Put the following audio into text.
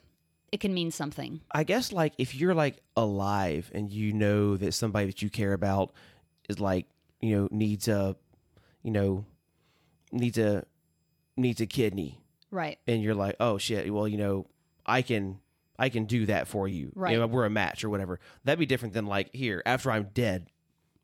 it can mean something? I guess, like if you are like alive and you know that somebody that you care about is like you know needs a you know needs a Needs a kidney, right? And you're like, oh shit. Well, you know, I can, I can do that for you, right? You know, we're a match or whatever. That'd be different than like here. After I'm dead,